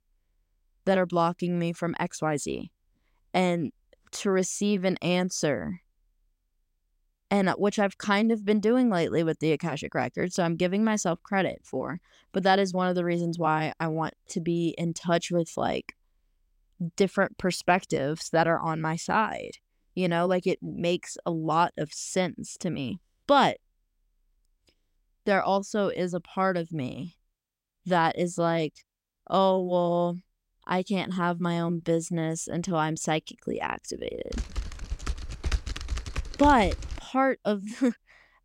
that are blocking me from xyz and to receive an answer and which i've kind of been doing lately with the akashic record so i'm giving myself credit for but that is one of the reasons why i want to be in touch with like different perspectives that are on my side you know like it makes a lot of sense to me but there also is a part of me that is like oh well i can't have my own business until i'm psychically activated but part of the,